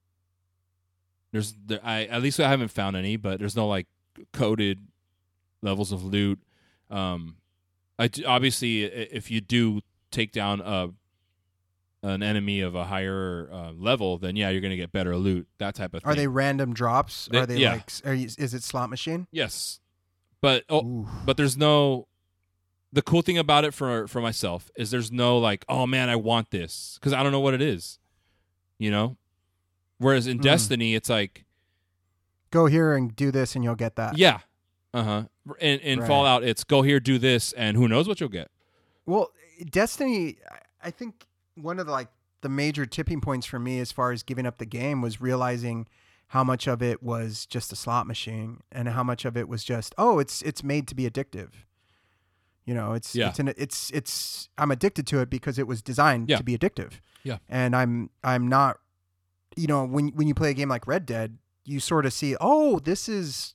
there's there, I at least I haven't found any, but there's no like coded levels of loot. Um. I, obviously if you do take down a an enemy of a higher uh, level then yeah you're gonna get better loot that type of thing are they random drops they, are they yeah. like are you, is it slot machine yes but oh, but there's no the cool thing about it for for myself is there's no like oh man i want this because i don't know what it is you know whereas in mm. destiny it's like go here and do this and you'll get that yeah uh-huh in, in right. Fallout, it's go here, do this, and who knows what you'll get. Well, Destiny, I think one of the like the major tipping points for me as far as giving up the game was realizing how much of it was just a slot machine and how much of it was just oh, it's it's made to be addictive. You know, it's yeah. it's, an, it's it's I'm addicted to it because it was designed yeah. to be addictive. Yeah, and I'm I'm not, you know, when when you play a game like Red Dead, you sort of see oh, this is